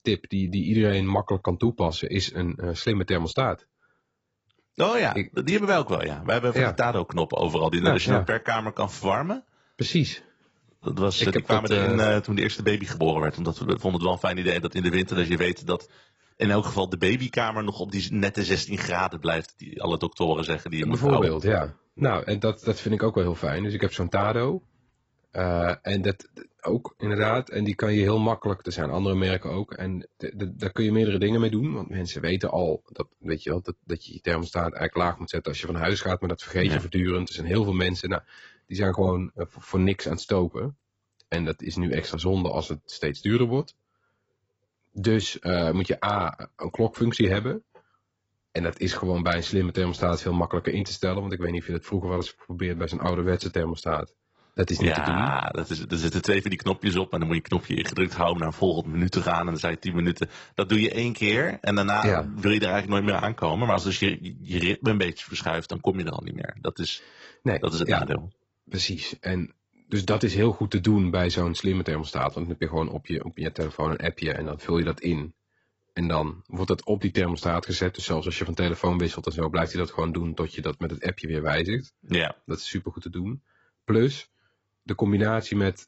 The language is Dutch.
tip die, die iedereen makkelijk kan toepassen... is een uh, slimme thermostaat. Oh ja, ik, die hebben wij ook wel, ja. Wij hebben ja. een van Tado-knoppen overal. Die ja, als je ja. per kamer kan verwarmen. Precies. Dat was, ik die kwamen uh, toen de eerste baby geboren werd. Omdat we vonden het wel een fijn idee dat in de winter... dat je weet dat in elk geval de babykamer nog op die nette 16 graden blijft. Die alle doktoren zeggen die je moet bijvoorbeeld, houden. Bijvoorbeeld, ja. Nou, en dat, dat vind ik ook wel heel fijn. Dus ik heb zo'n Tado... Uh, en dat, dat ook inderdaad, en die kan je heel makkelijk, er zijn andere merken ook, en de, de, daar kun je meerdere dingen mee doen, want mensen weten al dat, weet je wel, dat, dat je je thermostaat eigenlijk laag moet zetten als je van huis gaat, maar dat vergeet ja. je voortdurend. Er zijn heel veel mensen nou, die zijn gewoon uh, voor, voor niks aan het stoken, en dat is nu extra zonde als het steeds duurder wordt. Dus uh, moet je a, een klokfunctie hebben, en dat is gewoon bij een slimme thermostaat veel makkelijker in te stellen, want ik weet niet of je dat vroeger wel eens probeert bij zo'n oude thermostaat. Dat is niet ja, te doen. Dat is, er zitten twee van die knopjes op. En dan moet je een knopje ingedrukt houden naar een volgende minuut te gaan. En dan zei je tien minuten. Dat doe je één keer. En daarna ja. wil je er eigenlijk nooit meer aankomen. Maar als je je ritme een beetje verschuift, dan kom je er al niet meer. Dat is, nee, dat is het ja, nadeel. Precies. en Dus dat is heel goed te doen bij zo'n slimme thermostaat. Want dan heb je gewoon op je, op je telefoon een appje. En dan vul je dat in. En dan wordt dat op die thermostaat gezet. Dus zelfs als je van telefoon wisselt en zo, blijft hij dat gewoon doen. Tot je dat met het appje weer wijzigt. Ja. Dat is super goed te doen. Plus... De combinatie met